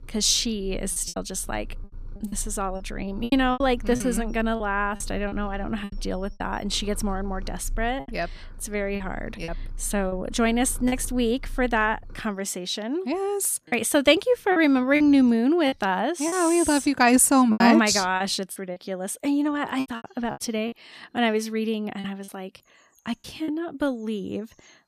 because she is still just like, this is all a dream. You know, like this mm-hmm. isn't going to last. I don't know. I don't know how to deal with that. And she gets more and more desperate. Yep. It's very hard. Yep. So join us next week for that conversation. Yes. All right. So thank you for remembering New Moon with us. Yeah. We love you guys so much. Oh my gosh. It's ridiculous. And you know what? I thought about today when I was reading and I was like, I cannot believe